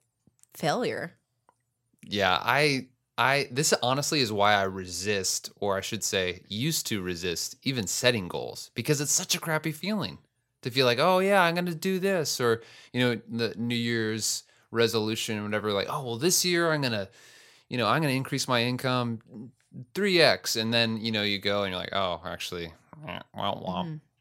failure. Yeah, I... I this honestly is why I resist or I should say used to resist even setting goals because it's such a crappy feeling to feel like, oh yeah, I'm gonna do this or you know, the New Year's resolution or whatever, like, oh well this year I'm gonna, you know, I'm gonna increase my income three X and then you know, you go and you're like, Oh, actually. Eh, womp, womp. Mm-hmm.